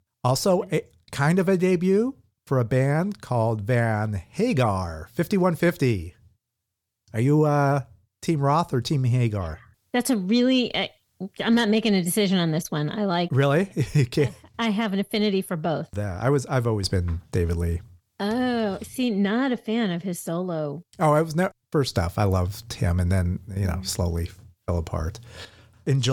Also a kind of a debut for a band called Van Hagar 5150. Are you uh Team Roth or Team Hagar? That's a really I, I'm not making a decision on this one. I like Really? You I have an affinity for both. Yeah. I was I've always been David Lee. Oh, see, not a fan of his solo. Oh, I was not. first off. I loved him and then, you know, slowly apart in